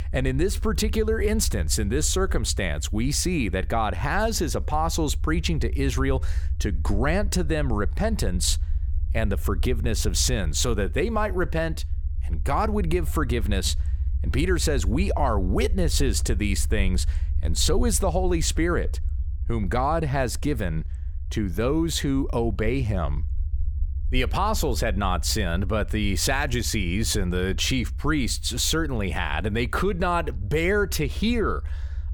And in this particular instance, in this circumstance, we see that God has his apostles preaching to Israel to grant to them repentance and the forgiveness of sins so that they might repent and God would give forgiveness. And Peter says, We are witnesses to these things, and so is the Holy Spirit. Whom God has given to those who obey him. The apostles had not sinned, but the Sadducees and the chief priests certainly had, and they could not bear to hear